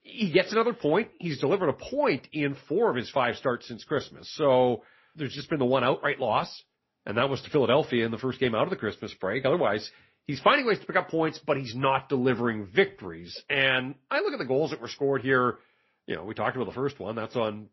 he, he gets another point. He's delivered a point in four of his five starts since Christmas. So there's just been the one outright loss. And that was to Philadelphia in the first game out of the Christmas break. Otherwise, he's finding ways to pick up points, but he's not delivering victories. And I look at the goals that were scored here. You know, we talked about the first one. That's on